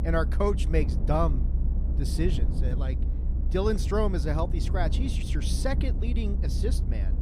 and our coach makes dumb. Decisions that like Dylan Strom is a healthy scratch. He's just your second leading assist man,